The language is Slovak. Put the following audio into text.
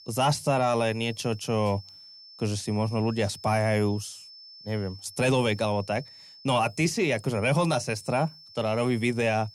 zastaralé, niečo, čo akože si možno ľudia spájajú s, neviem, stredovek alebo tak. No a ty si akože reholná sestra, ktorá robí videa